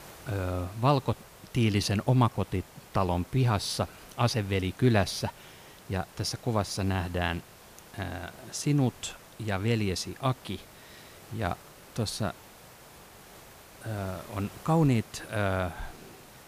ö, valkotiilisen omakotitalon pihassa, asevelikylässä. Ja tässä kuvassa nähdään ö, sinut ja veljesi Aki. Ja tuossa. On kauniit